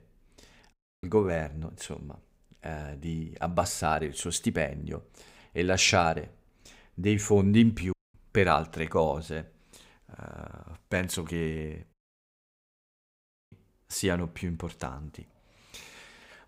al governo insomma, eh, di abbassare il suo stipendio e lasciare dei fondi in più per altre cose, uh, penso che siano più importanti.